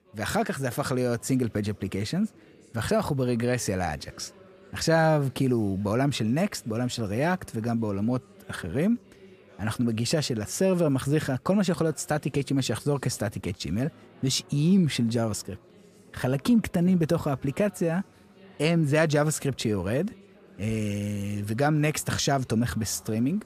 ואחר כך זה הפך להיות סינגל פאג' אפליקיישנס, ועכשיו אנחנו ברגרסיה לאג'קס. עכשיו, כאילו, בעולם של נקסט, בעולם של ריאקט, וגם בעולמות אחרים, אנחנו בגישה של הסרבר מחזיר לך כל מה שיכול להיות סטטי קייט שימל שיחזור כסטטי קייט ויש איים של JavaScript. חלקים קטנים בתוך האפליקציה הם זה ה JavaScript שיורד וגם Next עכשיו תומך בסטרימינג